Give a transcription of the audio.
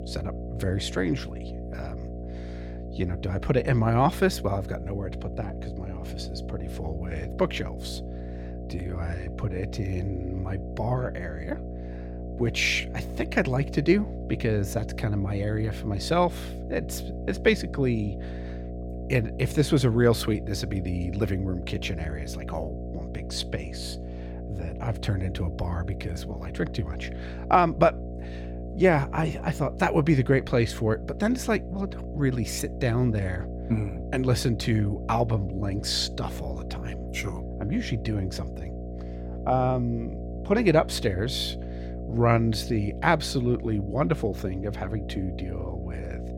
set up very strangely um, you know do i put it in my office well i've got nowhere to put that because my office is pretty full with bookshelves do i put it in my bar area which i think i'd like to do because that's kind of my area for myself it's it's basically and if this was a real suite, this would be the living room kitchen areas like all one big space that I've turned into a bar because, well, I drink too much. Um, but yeah, I I thought that would be the great place for it. But then it's like, well, I don't really sit down there mm. and listen to album length stuff all the time. Sure. I'm usually doing something. Um putting it upstairs runs the absolutely wonderful thing of having to deal with